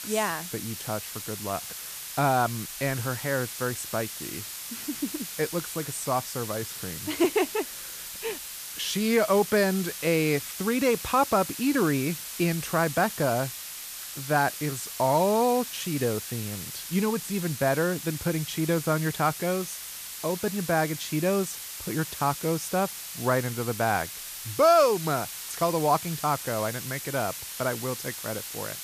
yeah. that you touch for good luck um, and her hair is very spiky it looks like a soft serve ice cream she opened a three-day pop-up eatery in tribeca that is all cheeto themed you know what's even better than putting cheetos on your tacos open a bag of cheetos put your taco stuff right into the bag boom it's called a walking taco i didn't make it up but i will take credit for